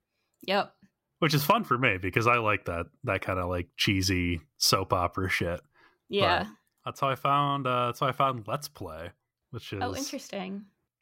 Yep. Which is fun for me because I like that that kind of like cheesy soap opera shit. Yeah. But that's how I found uh that's how I found Let's Play which is oh, interesting!